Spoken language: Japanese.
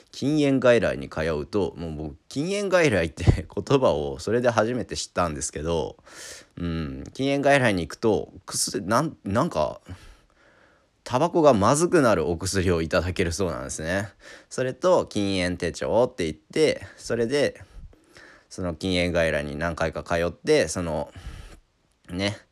禁煙外来に通うともう僕禁煙外来って言葉をそれで初めて知ったんですけどうん禁煙外来に行くと薬なん,なんかタバコがまずくなるお薬をいただけるそうなんですね。それと禁煙手帳って言ってそれでその禁煙外来に何回か通ってそのねっ